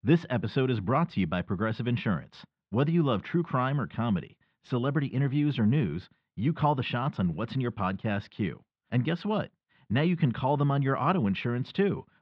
This episode is brought to you by Progressive Insurance. Whether you love true crime or comedy, celebrity interviews or news, you call the shots on what's in your podcast queue. And guess what? Now you can call them on your auto insurance too